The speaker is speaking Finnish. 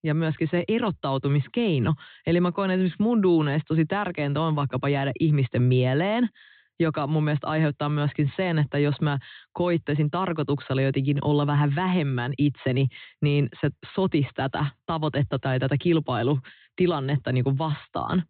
ja myöskin se erottautumiskeino. Eli mä koen että esimerkiksi mun duuneista tosi tärkeintä on vaikkapa jäädä ihmisten mieleen, joka mun mielestä aiheuttaa myöskin sen, että jos mä koittaisin tarkoituksella jotenkin olla vähän vähemmän itseni, niin se sotisi tätä tavoitetta tai tätä kilpailutilannetta niin vastaan.